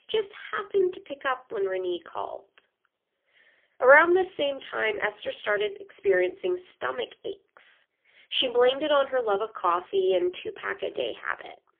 just happened to pick up when Renee called. Around this same time, Esther started experiencing stomach aches. She blamed it on her love of coffee and two pack a day habit.